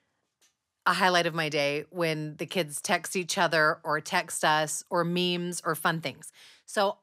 a highlight of my day when the kids text each other or text us or memes or fun things. So